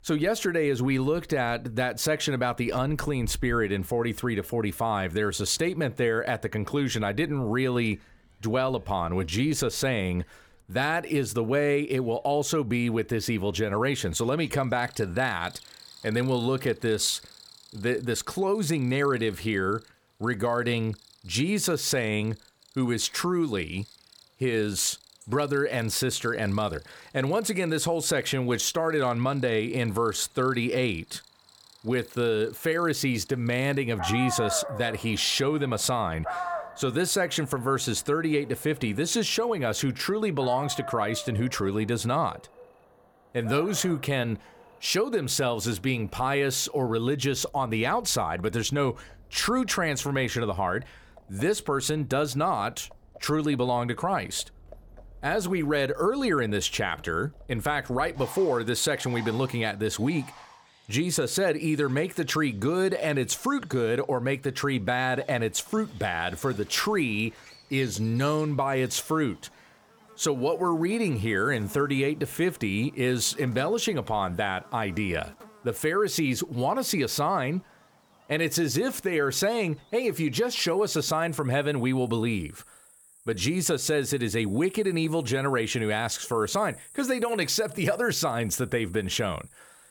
so yesterday as we looked at that section about the unclean spirit in 43 to 45 there's a statement there at the conclusion i didn't really dwell upon with jesus saying that is the way it will also be with this evil generation so let me come back to that and then we'll look at this this closing narrative here Regarding Jesus saying who is truly his brother and sister and mother. And once again, this whole section, which started on Monday in verse 38, with the Pharisees demanding of Jesus that he show them a sign. So, this section from verses 38 to 50, this is showing us who truly belongs to Christ and who truly does not. And those who can. Show themselves as being pious or religious on the outside, but there's no true transformation of the heart. This person does not truly belong to Christ. As we read earlier in this chapter, in fact, right before this section we've been looking at this week, Jesus said, Either make the tree good and its fruit good, or make the tree bad and its fruit bad, for the tree is known by its fruit. So, what we're reading here in 38 to 50 is embellishing upon that idea. The Pharisees want to see a sign, and it's as if they are saying, Hey, if you just show us a sign from heaven, we will believe. But Jesus says it is a wicked and evil generation who asks for a sign because they don't accept the other signs that they've been shown.